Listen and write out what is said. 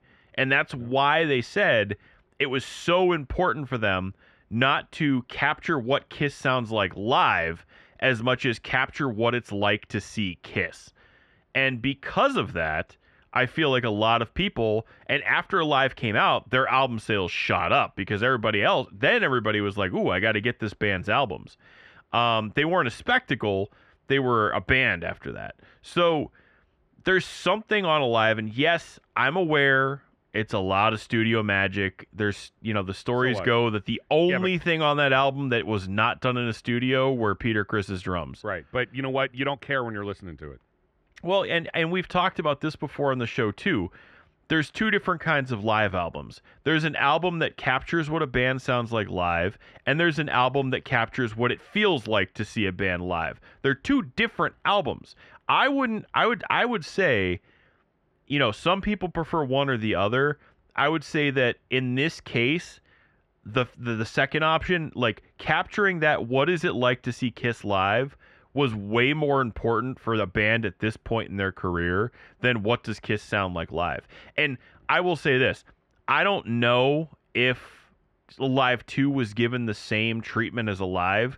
And that's why they said it was so important for them not to capture what Kiss sounds like live as much as capture what it's like to see Kiss. And because of that, I feel like a lot of people, and after Alive came out, their album sales shot up because everybody else. Then everybody was like, "Ooh, I got to get this band's albums." Um, they weren't a spectacle; they were a band. After that, so there's something on Alive, and yes, I'm aware it's a lot of studio magic. There's, you know, the stories so like, go that the only yeah, but- thing on that album that was not done in a studio were Peter Chris's drums. Right, but you know what? You don't care when you're listening to it well and, and we've talked about this before on the show too there's two different kinds of live albums there's an album that captures what a band sounds like live and there's an album that captures what it feels like to see a band live they're two different albums i wouldn't i would i would say you know some people prefer one or the other i would say that in this case the the, the second option like capturing that what is it like to see kiss live was way more important for the band at this point in their career than what does Kiss sound like live. And I will say this, I don't know if Live 2 was given the same treatment as Alive,